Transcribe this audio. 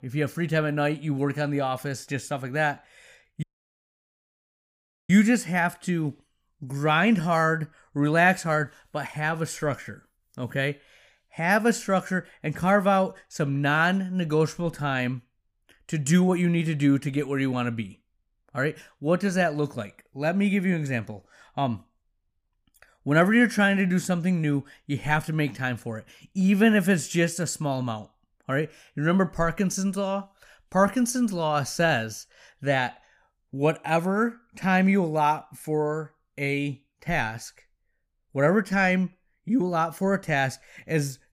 if you have free time at night you work on the office just stuff like that you just have to grind hard relax hard but have a structure okay have a structure and carve out some non negotiable time to do what you need to do to get where you want to be. All right. What does that look like? Let me give you an example. Um, whenever you're trying to do something new, you have to make time for it, even if it's just a small amount. All right. You remember Parkinson's law? Parkinson's law says that whatever time you allot for a task, whatever time. You allot for a task is